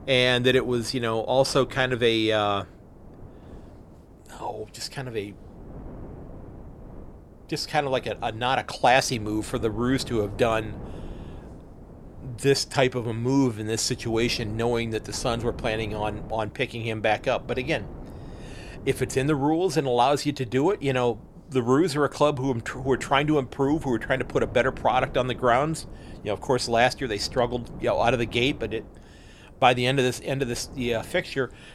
and that it was you know also kind of a uh, oh just kind of a just kind of like a, a not a classy move for the Ruse to have done this type of a move in this situation, knowing that the Suns were planning on on picking him back up. But again, if it's in the rules and allows you to do it, you know. The Ruse are a club who, who are trying to improve, who are trying to put a better product on the grounds. You know, of course, last year they struggled you know, out of the gate, but it by the end of this end of this the, uh, fixture,